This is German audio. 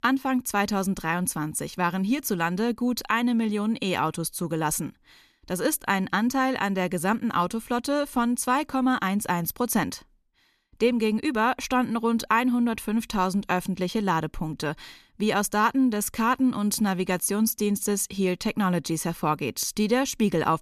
Anfang 2023 waren hierzulande gut eine Million E-Autos zugelassen. Das ist ein Anteil an der gesamten Autoflotte von 2,11 Prozent. Demgegenüber standen rund 105.000 öffentliche Ladepunkte, wie aus Daten des Karten- und Navigationsdienstes Heal Technologies hervorgeht, die der Spiegel